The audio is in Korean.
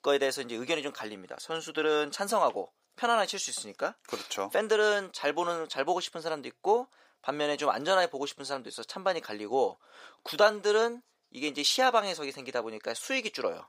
거에 대해서 이제 의견이 좀 갈립니다. 선수들은 찬성하고. 편안하게 칠수 있으니까. 그렇죠. 팬들은 잘 보는 잘 보고 싶은 사람도 있고 반면에 좀 안전하게 보고 싶은 사람도 있어. 서 찬반이 갈리고 구단들은 이게 이제 시야 방해석이 생기다 보니까 수익이 줄어요.